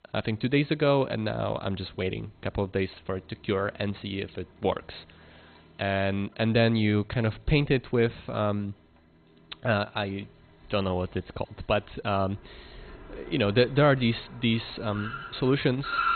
I think two days ago, and now I'm just waiting a couple of days for it to cure and see if it works. And and then you kind of paint it with. Um, uh, I don't know what it's called, but um, you know th- there are these these um, solutions